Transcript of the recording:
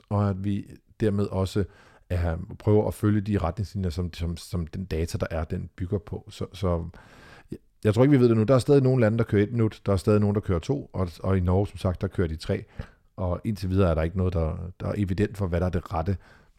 og at vi dermed også at prøve at følge de retningslinjer, som, som, som den data, der er, den bygger på. Så, så jeg tror ikke, vi ved det nu. Der er stadig nogen lande, der kører et minut, der er stadig nogen, der kører to, og, og i Norge, som sagt, der kører de tre. Og indtil videre er der ikke noget, der, der er evident for, hvad der er det rette.